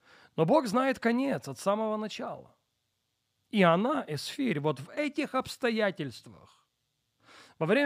Но Бог знает конец от самого начала. И она, Эсфирь, вот в этих обстоятельствах, во